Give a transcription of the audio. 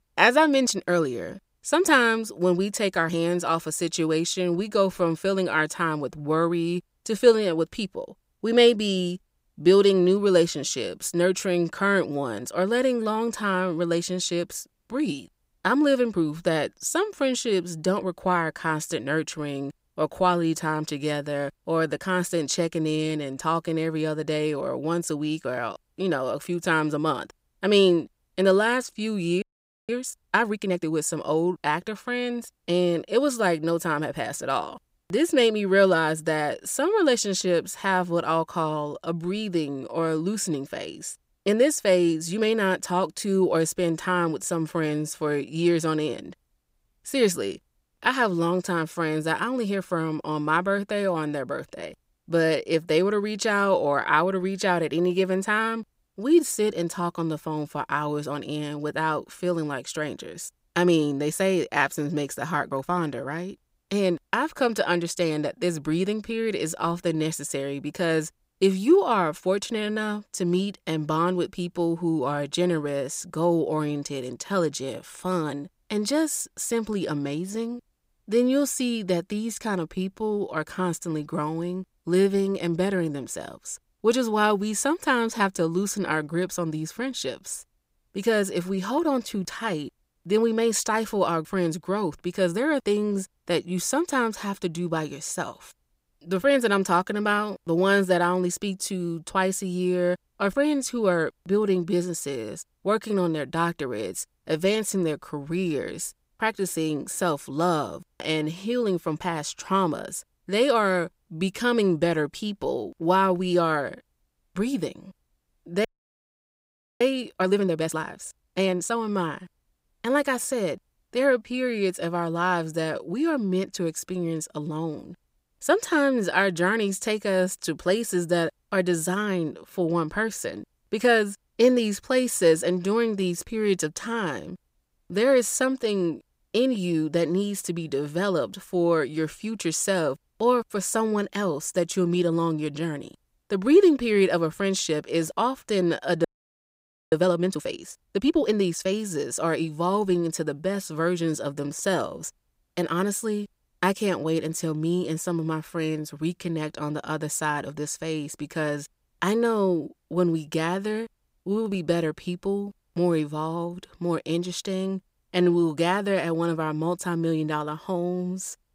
As I mentioned earlier, sometimes when we take our hands off a situation, we go from filling our time with worry to filling it with people. We may be building new relationships, nurturing current ones, or letting long time relationships breathe. I'm living proof that some friendships don't require constant nurturing or quality time together or the constant checking in and talking every other day or once a week or you know a few times a month. I mean, in the last few years, I've reconnected with some old actor friends and it was like no time had passed at all. This made me realize that some relationships have what I'll call a breathing or a loosening phase. In this phase, you may not talk to or spend time with some friends for years on end. Seriously, I have longtime friends that I only hear from on my birthday or on their birthday. But if they were to reach out or I were to reach out at any given time, we'd sit and talk on the phone for hours on end without feeling like strangers. I mean, they say absence makes the heart grow fonder, right? And I've come to understand that this breathing period is often necessary because. If you are fortunate enough to meet and bond with people who are generous, goal oriented, intelligent, fun, and just simply amazing, then you'll see that these kind of people are constantly growing, living, and bettering themselves, which is why we sometimes have to loosen our grips on these friendships. Because if we hold on too tight, then we may stifle our friends' growth because there are things that you sometimes have to do by yourself. The friends that I'm talking about, the ones that I only speak to twice a year, are friends who are building businesses, working on their doctorates, advancing their careers, practicing self love, and healing from past traumas. They are becoming better people while we are breathing. They are living their best lives, and so am I. And like I said, there are periods of our lives that we are meant to experience alone. Sometimes our journeys take us to places that are designed for one person because, in these places and during these periods of time, there is something in you that needs to be developed for your future self or for someone else that you'll meet along your journey. The breathing period of a friendship is often a developmental phase. The people in these phases are evolving into the best versions of themselves, and honestly, I can't wait until me and some of my friends reconnect on the other side of this phase because I know when we gather we'll be better people, more evolved, more interesting, and we'll gather at one of our multi-million dollar homes